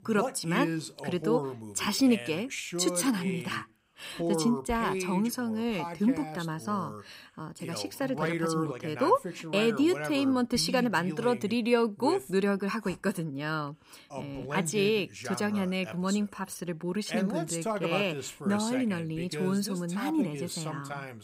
그래도 자신있게 추천합니다. 진짜 정성을 듬뿍 담아서 제가 식사를 대접하지 못해도 에듀테인먼트 시간을 만들어드리려고 노력을 하고 있거든요. 아직 조정현의 굿모닝 팝스를 모르시는 분들께 널리 널리 좋은 소문 많이 내주세요.